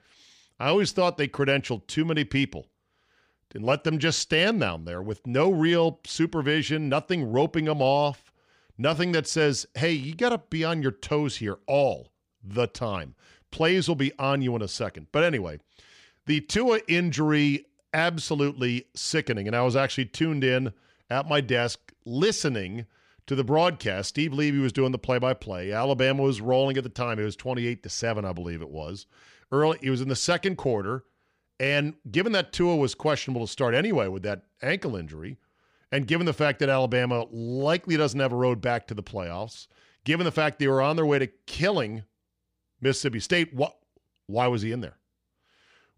I always thought they credentialed too many people. Didn't let them just stand down there with no real supervision, nothing roping them off. Nothing that says, "Hey, you gotta be on your toes here all the time." Plays will be on you in a second. But anyway, the Tua injury absolutely sickening. And I was actually tuned in at my desk listening to the broadcast. Steve Levy was doing the play-by-play. Alabama was rolling at the time. It was twenty-eight to seven, I believe it was. Early, it was in the second quarter, and given that Tua was questionable to start anyway with that ankle injury. And given the fact that Alabama likely doesn't have a road back to the playoffs, given the fact they were on their way to killing Mississippi State, wh- why was he in there?